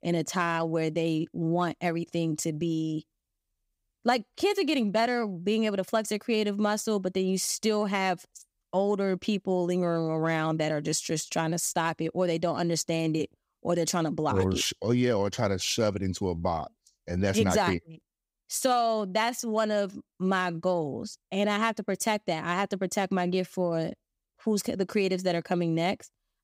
in a time where they want everything to be like kids are getting better being able to flex their creative muscle but then you still have older people lingering around that are just, just trying to stop it or they don't understand it or they're trying to block. Or sh- it. Oh yeah, or try to shove it into a box, and that's exactly. not. Exactly. So that's one of my goals, and I have to protect that. I have to protect my gift for who's ca- the creatives that are coming next. Mm-hmm.